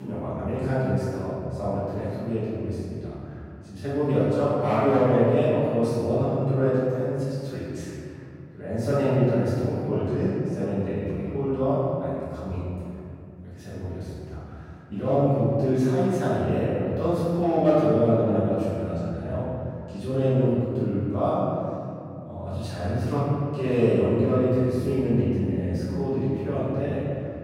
영화 아메리칸 갱스터 사운드 트랙 소개해드리고 있습니다. 지금 세 곡이었죠. 바비 웜에게 어크로스 s s 110th s t r e 앤서니 해밀턴의 스톰 콜드, 세앤 데이브의 홀드 온, 아이미 커밍 이렇게 세 곡이었습니다. 이런 곡들 사이 사이에 어떤 스코어가 들어가느냐가 중요하잖아요. 기존에 있는 곡들과 어 아주 자연스럽게 연결이 될수 있는 리듬의 스코어들이 필요한데